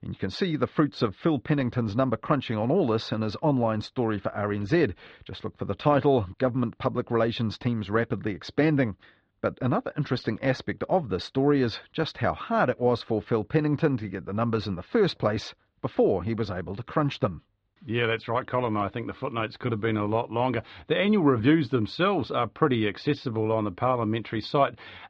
And you can see the fruits of Phil Pennington's number crunching on all this in his online story for RNZ. Just look for the title Government Public Relations Teams Rapidly Expanding. But another interesting aspect of this story is just how hard it was for Phil Pennington to get the numbers in the first place. Before he was able to crunch them yeah that 's right, Colin. I think the footnotes could have been a lot longer. The annual reviews themselves are pretty accessible on the parliamentary site,